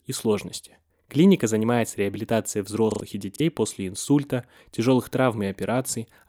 и сложности. Клиника занимается реабилитацией взрослых и детей после инсульта, тяжелых травм и операций,